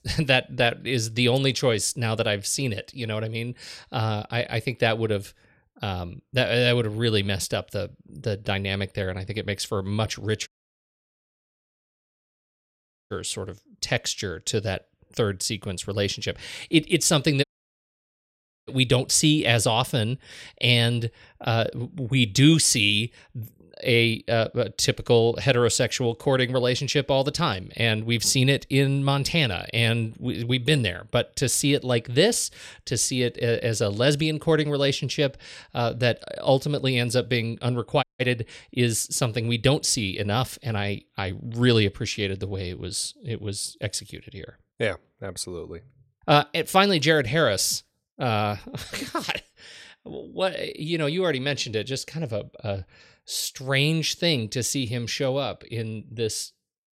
that that is the only choice now that I've seen it. You know what I mean? Uh, I I think that would have. Um, that that would have really messed up the the dynamic there, and I think it makes for a much richer sort of texture to that third sequence relationship. It, it's something that we don't see as often and uh, we do see a, a, a typical heterosexual courting relationship all the time and we've seen it in Montana and we, we've been there but to see it like this to see it a, as a lesbian courting relationship uh, that ultimately ends up being unrequited is something we don't see enough and I, I really appreciated the way it was it was executed here. Yeah, absolutely. Uh, finally, Jared Harris. Uh, God, what you know? You already mentioned it. Just kind of a, a strange thing to see him show up in this